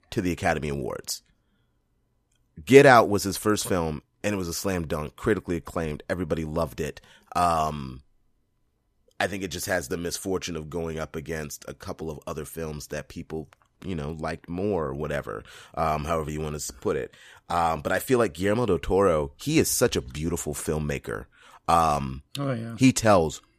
to the Academy Awards. Get Out was his first film and it was a slam dunk, critically acclaimed, everybody loved it. Um, I think it just has the misfortune of going up against a couple of other films that people, you know, liked more or whatever. Um, however you want to put it. Um, but I feel like Guillermo del Toro, he is such a beautiful filmmaker. Um, oh yeah. He tells